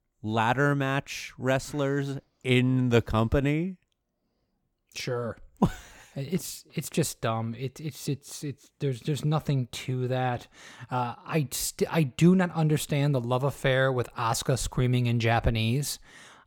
ladder match wrestlers in the company. Sure. It's it's just dumb. It's it's it's it's there's there's nothing to that. Uh, I st- I do not understand the love affair with Asuka screaming in Japanese.